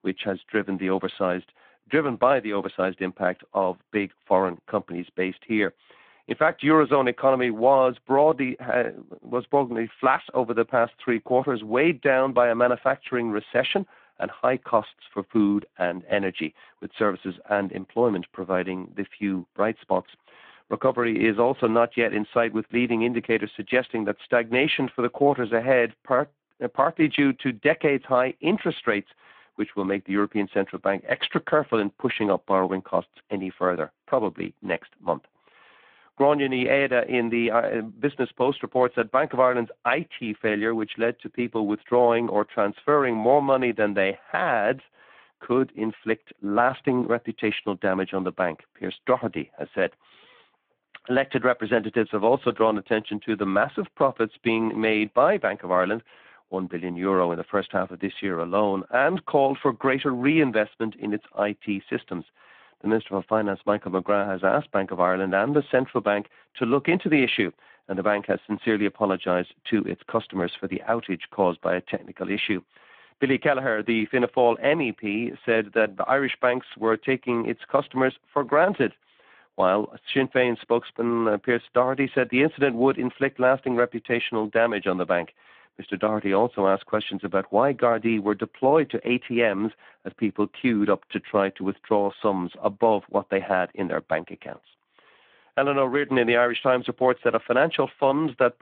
which has driven the oversized, driven by the oversized impact of big foreign companies based here in fact, eurozone economy was broadly, uh, was broadly flat over the past three quarters, weighed down by a manufacturing recession and high costs for food and energy, with services and employment providing the few bright spots. recovery is also not yet in sight, with leading indicators suggesting that stagnation for the quarters ahead, part, uh, partly due to decades-high interest rates, which will make the european central bank extra careful in pushing up borrowing costs any further, probably next month. Grony Eda in the Business Post reports that Bank of Ireland's IT failure, which led to people withdrawing or transferring more money than they had, could inflict lasting reputational damage on the bank, Pierce Doherty has said. Elected representatives have also drawn attention to the massive profits being made by Bank of Ireland. 1 billion euro in the first half of this year alone, and called for greater reinvestment in its IT systems. The Minister for Finance, Michael McGrath, has asked Bank of Ireland and the Central Bank to look into the issue, and the bank has sincerely apologised to its customers for the outage caused by a technical issue. Billy Kelleher, the Finnafall MEP, said that the Irish banks were taking its customers for granted. While Sinn Fein spokesman Pierce Doherty said the incident would inflict lasting reputational damage on the bank. Mr. Doherty also asked questions about why guards were deployed to ATMs as people queued up to try to withdraw sums above what they had in their bank accounts. Eleanor Reardon in the Irish Times reports that a financial fund that